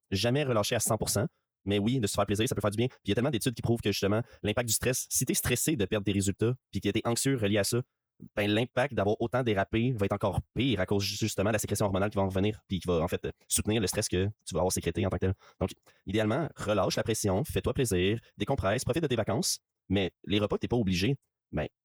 jamais relâcher à 100%, mais oui, de se faire plaisir, ça peut faire du bien. Puis il y a tellement d'études qui prouvent que justement, l'impact du stress, si tu es stressé de perdre des résultats, puis qui était anxieux relié à ça, ben, l'impact d'avoir autant dérapé va être encore pire à cause justement de la sécrétion hormonale qui va en revenir, puis qui va en fait soutenir le stress que. Tu veux avoir sécrété en tant que tel. Donc, idéalement, relâche la pression, fais-toi plaisir, décompresse, profite de tes vacances, mais les repas que tu n'es pas obligé, ben,